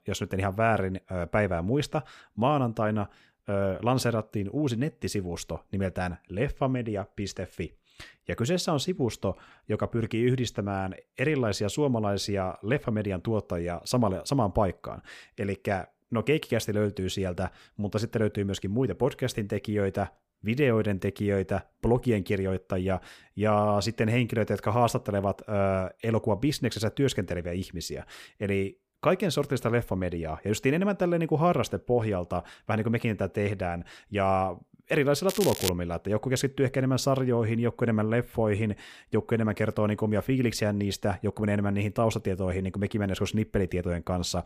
jos nyt en ihan väärin päivää muista, maanantaina. Lanserattiin uusi nettisivusto nimeltään leffamedia.fi. Ja kyseessä on sivusto, joka pyrkii yhdistämään erilaisia suomalaisia leffamedian tuottajia samaan paikkaan. Eli no, keikkikästi löytyy sieltä, mutta sitten löytyy myöskin muita podcastin tekijöitä, videoiden tekijöitä, blogien kirjoittajia ja sitten henkilöitä, jotka haastattelevat elokuva-bisneksessä työskenteleviä ihmisiä. Eli Kaiken sortista leffamediaa. Ja just enemmän tälle niin harraste pohjalta, vähän niin kuin mekin tätä tehdään, ja erilaisilla tulokulmilla, että joku keskittyy ehkä enemmän sarjoihin, joku enemmän leffoihin, joku enemmän kertoo niin omia fiiliksiä niistä, joku menee enemmän niihin taustatietoihin, niin kuin mekin menisi joskus nippelitietojen kanssa.